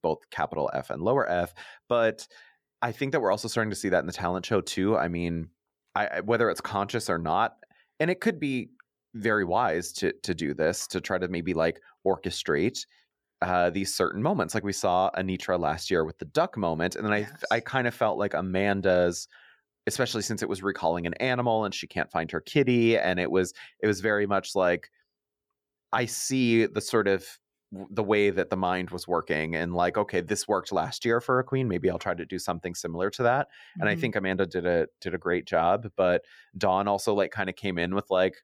both capital F and lower F. But I think that we're also starting to see that in the talent show too. I mean, I, I whether it's conscious or not, and it could be, very wise to to do this to try to maybe like orchestrate uh these certain moments like we saw anitra last year with the duck moment and then yes. i i kind of felt like amanda's especially since it was recalling an animal and she can't find her kitty and it was it was very much like i see the sort of w- the way that the mind was working and like okay this worked last year for a queen maybe i'll try to do something similar to that mm-hmm. and i think amanda did a did a great job but dawn also like kind of came in with like